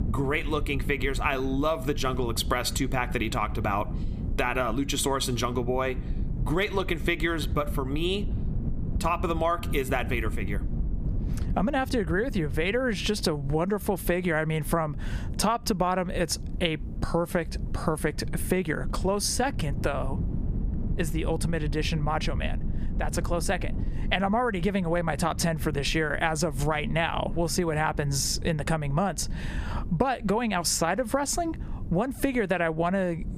great looking figures i love the jungle express 2-pack that he talked about that uh, luchasaurus and jungle boy great looking figures but for me top of the mark is that vader figure i'm gonna have to agree with you vader is just a wonderful figure i mean from top to bottom it's a perfect perfect figure close second though is the Ultimate Edition Macho Man. That's a close second. And I'm already giving away my top 10 for this year as of right now. We'll see what happens in the coming months. But going outside of wrestling, one figure that I want to